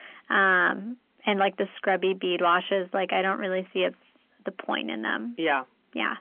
um, and like the scrubby bead washes like i don't really see a, the point in them yeah yeah